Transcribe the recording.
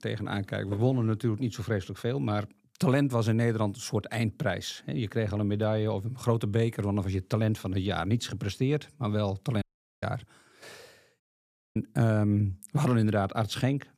tegenaan kijk. We wonnen natuurlijk niet zo vreselijk veel, maar talent was in Nederland een soort eindprijs. Je kreeg al een medaille of een grote beker. Want dan was je talent van het jaar niets gepresteerd, maar wel talent jaar. um, we hadden inderdaad Arts Schenk,